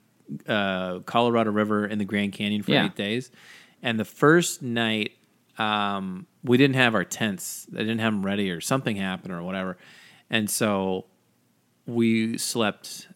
uh colorado river in the grand canyon for yeah. eight days and the first night um we didn't have our tents i didn't have them ready or something happened or whatever and so we slept